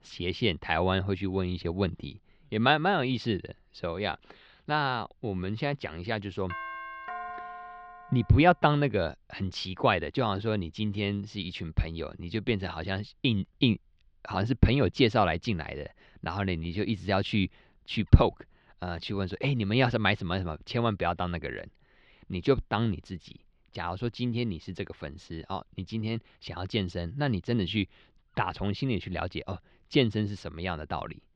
斜线台湾会去问一些问题，也蛮蛮有意思的，所以呀，那我们现在讲一下，就是说。你不要当那个很奇怪的，就好像说你今天是一群朋友，你就变成好像印印好像是朋友介绍来进来的。然后呢，你就一直要去去 poke，呃，去问说，哎、欸，你们要是买什么什么，千万不要当那个人。你就当你自己。假如说今天你是这个粉丝哦，你今天想要健身，那你真的去打从心里去了解哦，健身是什么样的道理